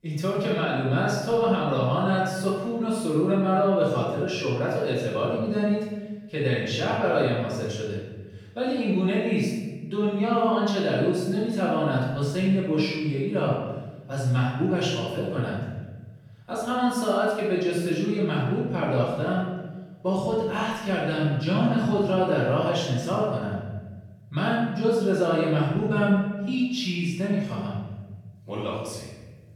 اینطور که معلوم است تو و همراهانت سکون و سرور مرا به خاطر شهرت و اعتباری میدانید که در این شهر برایم حاصل شده ولی این گونه نیست دنیا و آنچه در نمیتواند حسین ای را از محبوبش غافل کند از همان ساعت که به جستجوی محبوب پرداختم با خود عهد کردم جان خود را در راهش نصار کنم من جز رضای محبوبم هیچ چیز نمیخوام. ملا حسین